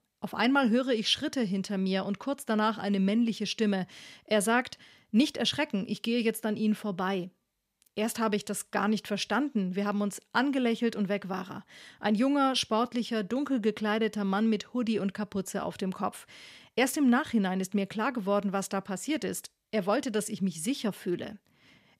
Auf einmal höre ich Schritte hinter mir und kurz danach eine männliche Stimme. Er sagt: Nicht erschrecken, ich gehe jetzt an Ihnen vorbei. Erst habe ich das gar nicht verstanden. Wir haben uns angelächelt und weg war er. Ein junger, sportlicher, dunkel gekleideter Mann mit Hoodie und Kapuze auf dem Kopf. Erst im Nachhinein ist mir klar geworden, was da passiert ist. Er wollte, dass ich mich sicher fühle.